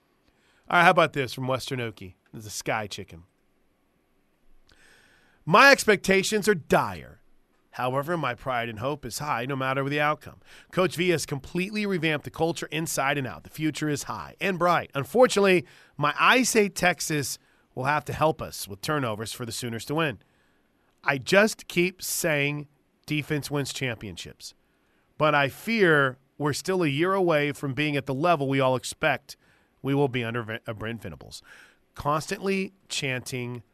All right, how about this from Western Oki? This is a sky chicken. My expectations are dire. However, my pride and hope is high no matter what the outcome. Coach V has completely revamped the culture inside and out. The future is high and bright. Unfortunately, my eyes say Texas will have to help us with turnovers for the Sooners to win. I just keep saying defense wins championships, but I fear we're still a year away from being at the level we all expect. We will be under a Vin- uh, Brent Venables. Constantly chanting